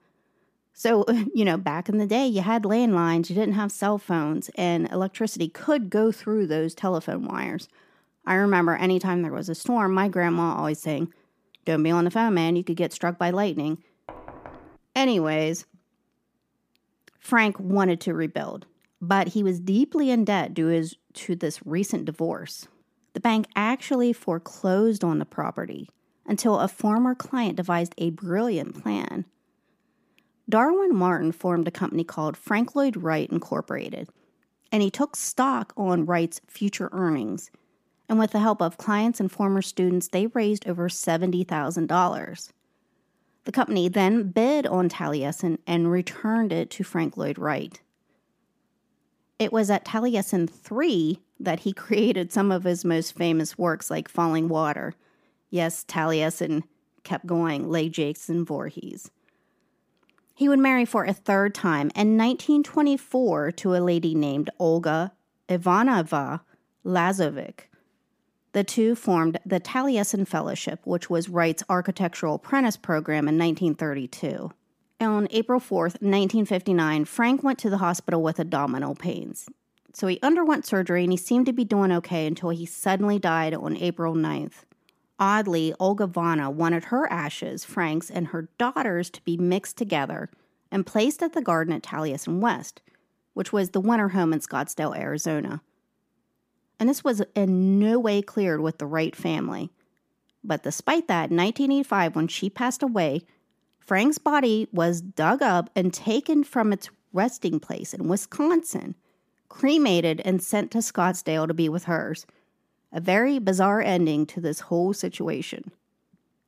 So you know, back in the day, you had landlines; you didn't have cell phones, and electricity could go through those telephone wires. I remember any time there was a storm, my grandma always saying, "Don't be on the phone, man; you could get struck by lightning." Anyways, Frank wanted to rebuild, but he was deeply in debt due his, to this recent divorce. The bank actually foreclosed on the property until a former client devised a brilliant plan. Darwin Martin formed a company called Frank Lloyd Wright Incorporated, and he took stock on Wright's future earnings. And with the help of clients and former students, they raised over $70,000. The company then bid on Taliesin and returned it to Frank Lloyd Wright. It was at Taliesin III that he created some of his most famous works like Falling Water. Yes, Taliesin kept going, Jakes and Voorhees. He would marry for a third time in 1924 to a lady named Olga Ivanova Lazovic. The two formed the Taliesin Fellowship, which was Wright's architectural apprentice program in 1932. On April 4th, 1959, Frank went to the hospital with abdominal pains. So he underwent surgery and he seemed to be doing okay until he suddenly died on April 9th. Oddly, Olga Vana wanted her ashes, Frank's, and her daughter's to be mixed together and placed at the garden at Taliesin West, which was the winter home in Scottsdale, Arizona. And this was in no way cleared with the Wright family. But despite that, in 1985, when she passed away, Frank's body was dug up and taken from its resting place in Wisconsin, cremated, and sent to Scottsdale to be with hers. A very bizarre ending to this whole situation.